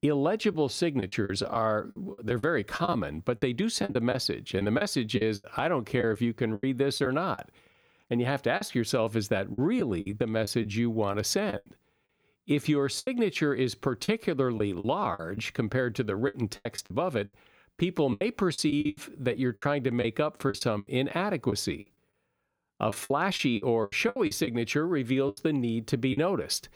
illegible signatures are they're very common but they do send a message and the message is i don't care if you can read this or not and you have to ask yourself is that really the message you want to send if your signature is particularly large compared to the written text above it, people may perceive that you're trying to make up for some inadequacy. A flashy or showy signature reveals the need to be noticed,